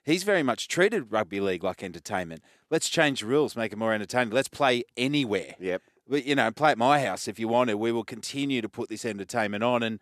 he's very much treated rugby league like entertainment. Let's change rules, make it more entertaining. Let's play anywhere. Yep. But, you know, play at my house if you want to. We will continue to put this entertainment on. And,